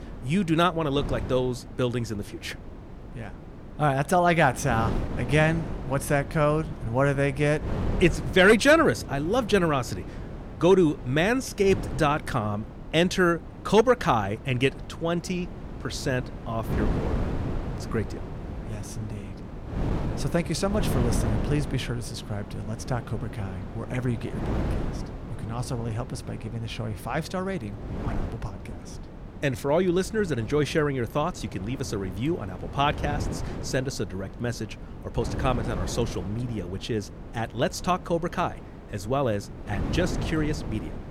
You do not want to look like those buildings in the future. Yeah. All right. That's all I got, Sal. Again, what's that code and what do they get? It's very generous. I love generosity. Go to manscaped.com, enter Cobra Kai, and get 20% off your order. It's a great deal. Yes, indeed. So, thank you so much for listening. And please be sure to subscribe to Let's Talk Cobra Kai wherever you get your podcast. You can also really help us by giving the show a five star rating on Apple Podcast. And for all you listeners that enjoy sharing your thoughts, you can leave us a review on Apple Podcasts, send us a direct message, or post a comment on our social media, which is at Let's Talk Cobra Kai, as well as at Just Curious Media.